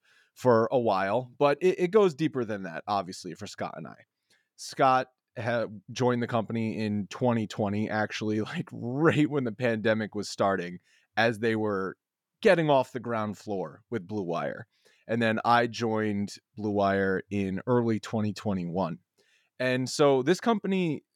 for a while. But it, it goes deeper than that, obviously, for Scott and I. Scott ha- joined the company in 2020, actually, like right when the pandemic was starting, as they were getting off the ground floor with Blue Wire. And then I joined Blue Wire in early 2021. And so this company.